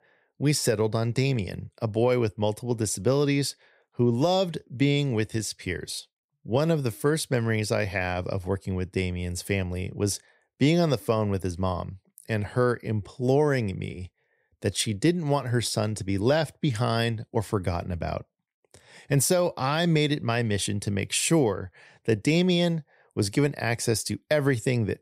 we settled on Damien, a boy with multiple disabilities who loved being with his peers. One of the first memories I have of working with Damien's family was being on the phone with his mom and her imploring me that she didn't want her son to be left behind or forgotten about. And so I made it my mission to make sure that Damien was given access to everything that.